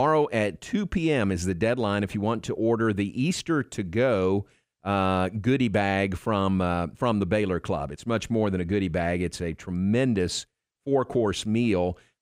at 2 p.m. is the deadline if you want to order the Easter to Go uh, goodie bag from uh, from the Baylor Club. It's much more than a goodie bag; it's a tremendous four course meal.